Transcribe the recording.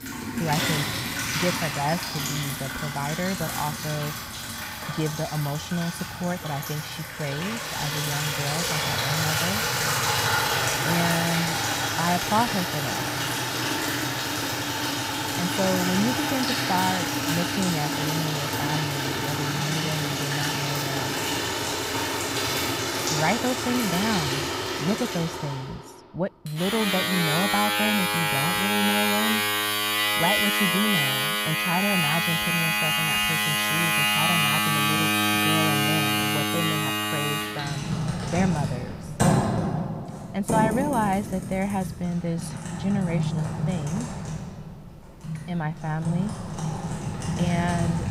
who I think did her best to be the provider, but also. Give the emotional support that I think she craved as a young girl from her own mother. And I applaud her for that. And so when you begin to start looking at the women in your family, whether you knew them or did not know them, write those things down. Look at those things. What little that you know about them, if you don't really know them, Write what you do know and try to imagine putting yourself in that person's shoes and try to imagine the little girl in them and what they may have craved from their mothers. And so I realized that there has been this generational thing in my family, and